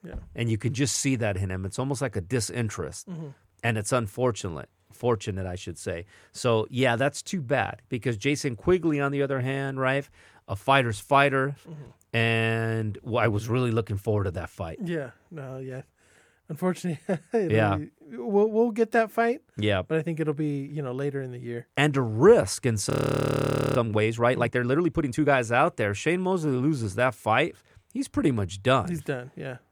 and you can just see that in him it's almost like a disinterest mm-hmm. and it's unfortunate fortunate i should say so yeah that's too bad because jason quigley on the other hand right a fighter's fighter mm-hmm. and i was really looking forward to that fight yeah no yeah unfortunately they, yeah We'll we'll get that fight, yeah. But I think it'll be you know later in the year. And a risk in some ways, right? Mm-hmm. Like they're literally putting two guys out there. Shane Mosley loses that fight, he's pretty much done. He's done, yeah.